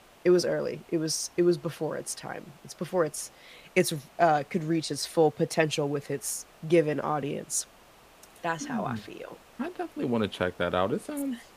it was early it was it was before its time it's before it's it's uh could reach its full potential with its given audience that's how mm. i feel i definitely want to check that out it sounds